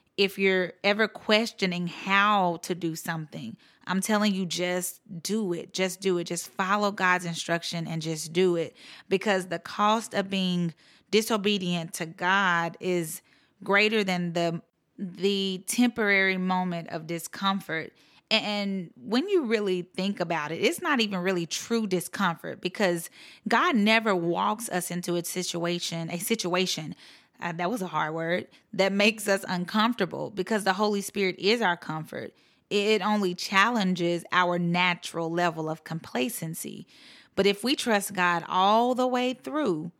if you're ever questioning how to do something i'm telling you just do it just do it just follow god's instruction and just do it because the cost of being disobedient to god is greater than the the temporary moment of discomfort and when you really think about it it's not even really true discomfort because god never walks us into a situation a situation uh, that was a hard word that makes us uncomfortable because the Holy Spirit is our comfort. It only challenges our natural level of complacency. But if we trust God all the way through,